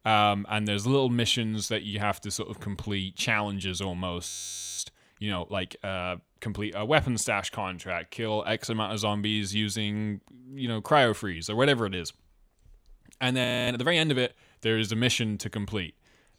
Um, and there's little missions that you have to sort of complete, challenges almost, you know, like uh, complete a weapon stash contract, kill X amount of zombies using, you know, cryo freeze or whatever it is. And then at the very end of it, there is a mission to complete.